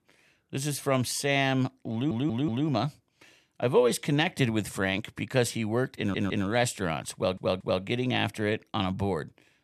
This is from Sam Luma. I've always connected with Frank because he worked in restaurants while getting after it on a board.